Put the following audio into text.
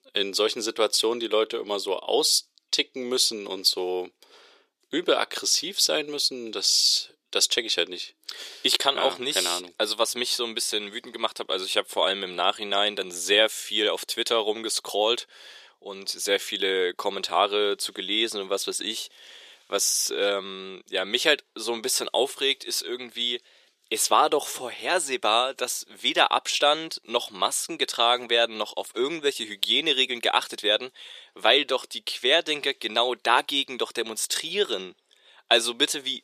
in solchen Situationen die Leute immer so aus ticken müssen und so überaggressiv aggressiv sein müssen, das das checke ich halt nicht. Ich kann ja, auch nicht. Keine also was mich so ein bisschen wütend gemacht hat, also ich habe vor allem im Nachhinein dann sehr viel auf Twitter rumgescrollt und sehr viele Kommentare zu gelesen und was was ich, was ähm, ja mich halt so ein bisschen aufregt, ist irgendwie es war doch vorhersehbar, dass weder Abstand noch Masken getragen werden, noch auf irgendwelche Hygieneregeln geachtet werden, weil doch die Querdenker genau dagegen doch demonstrieren. Also bitte, wie,